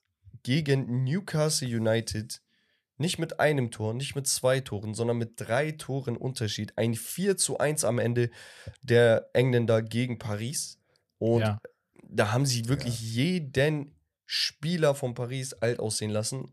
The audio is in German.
Gegen Newcastle United nicht mit einem Tor, nicht mit zwei Toren, sondern mit drei Toren Unterschied. Ein 4 zu 1 am Ende der Engländer gegen Paris. Und ja. da haben sie wirklich ja. jeden Spieler von Paris alt aussehen lassen.